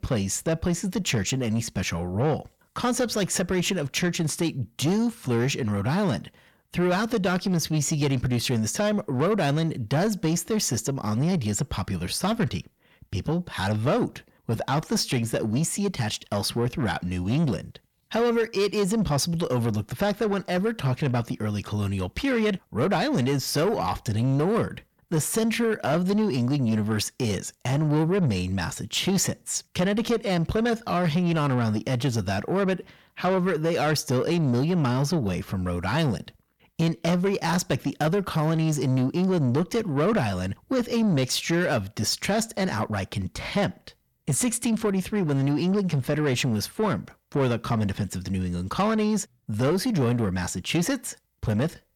place that places the church in any special role. Concepts like separation of church and state do flourish in Rhode Island. Throughout the documents we see getting produced during this time, Rhode Island does base their system on the ideas of popular sovereignty. People had a vote, without the strings that we see attached elsewhere throughout New England. However, it is impossible to overlook the fact that whenever talking about the early colonial period, Rhode Island is so often ignored. The center of the New England universe is and will remain Massachusetts. Connecticut and Plymouth are hanging on around the edges of that orbit, however, they are still a million miles away from Rhode Island. In every aspect, the other colonies in New England looked at Rhode Island with a mixture of distrust and outright contempt. In 1643, when the New England Confederation was formed for the common defense of the New England colonies, those who joined were Massachusetts, Plymouth,